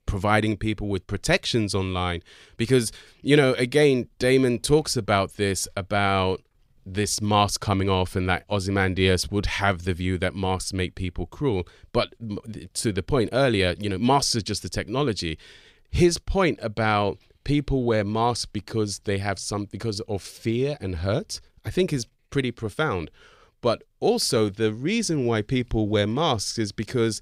providing people with protections online. Because, you know, again, Damon talks about this. about this mask coming off, and that Ozymandias would have the view that masks make people cruel. But to the point earlier, you know, masks are just the technology. His point about people wear masks because they have some because of fear and hurt, I think is pretty profound. But also, the reason why people wear masks is because